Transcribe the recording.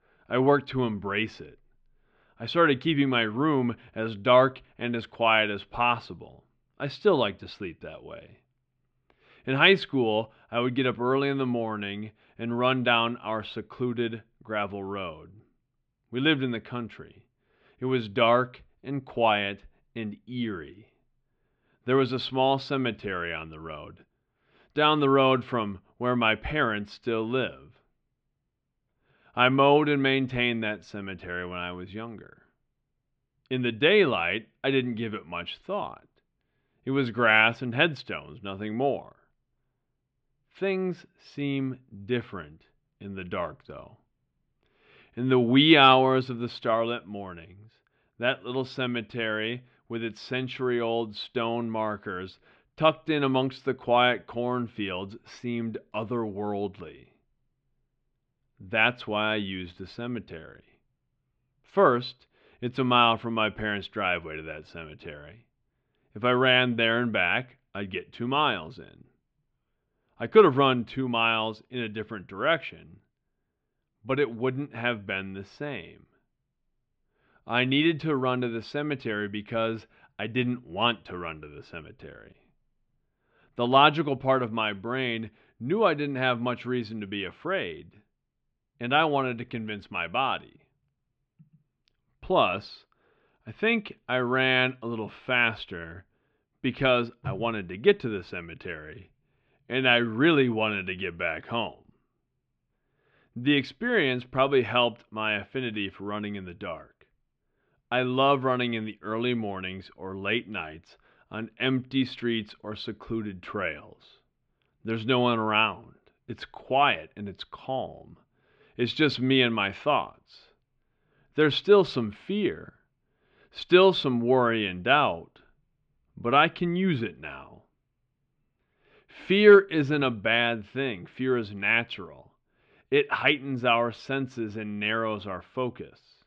I worked to embrace it. I started keeping my room as dark and as quiet as possible. I still like to sleep that way. In high school, I would get up early in the morning and run down our secluded gravel road. We lived in the country. It was dark and quiet and eerie. There was a small cemetery on the road, down the road from where my parents still live. I mowed and maintained that cemetery when I was younger. In the daylight, I didn't give it much thought. It was grass and headstones, nothing more things seem different in the dark though in the wee hours of the starlit mornings that little cemetery with its century-old stone markers tucked in amongst the quiet cornfields seemed otherworldly that's why i used the cemetery first it's a mile from my parents driveway to that cemetery if i ran there and back i'd get 2 miles in I could have run two miles in a different direction, but it wouldn't have been the same. I needed to run to the cemetery because I didn't want to run to the cemetery. The logical part of my brain knew I didn't have much reason to be afraid, and I wanted to convince my body. Plus, I think I ran a little faster because I wanted to get to the cemetery. And I really wanted to get back home. The experience probably helped my affinity for running in the dark. I love running in the early mornings or late nights on empty streets or secluded trails. There's no one around. It's quiet and it's calm. It's just me and my thoughts. There's still some fear, still some worry and doubt, but I can use it now. Fear isn't a bad thing. Fear is natural. It heightens our senses and narrows our focus.